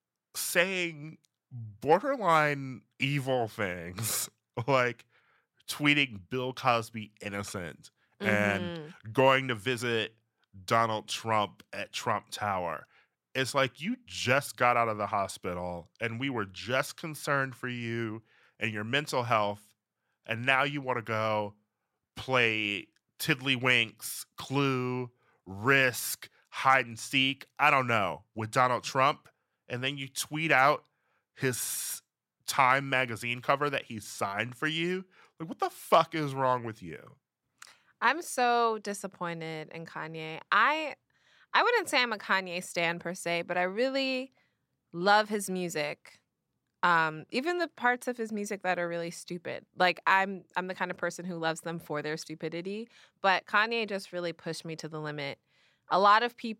saying borderline evil things like, Tweeting Bill Cosby innocent and mm-hmm. going to visit Donald Trump at Trump Tower. It's like you just got out of the hospital and we were just concerned for you and your mental health. And now you want to go play tiddlywinks, clue, risk, hide and seek. I don't know with Donald Trump. And then you tweet out his. Time magazine cover that he signed for you. Like what the fuck is wrong with you? I'm so disappointed in Kanye. I I wouldn't say I'm a Kanye stan per se, but I really love his music. Um even the parts of his music that are really stupid. Like I'm I'm the kind of person who loves them for their stupidity, but Kanye just really pushed me to the limit. A lot of